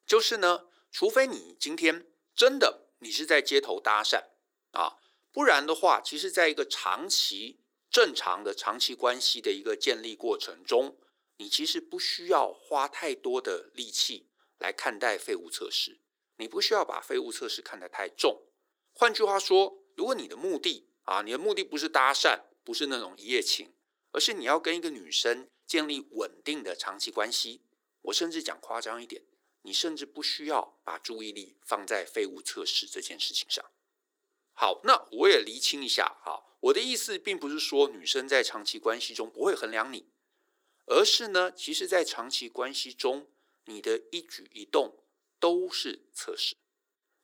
就是呢，除非你今天真的你是在街头搭讪啊，不然的话，其实在一个长期正常的长期关系的一个建立过程中，你其实不需要花太多的力气来看待废物测试，你不需要把废物测试看得太重。换句话说。如果你的目的啊，你的目的不是搭讪，不是那种一夜情，而是你要跟一个女生建立稳定的长期关系。我甚至讲夸张一点，你甚至不需要把注意力放在废物测试这件事情上。好，那我也厘清一下哈，我的意思并不是说女生在长期关系中不会衡量你，而是呢，其实，在长期关系中，你的一举一动都是测试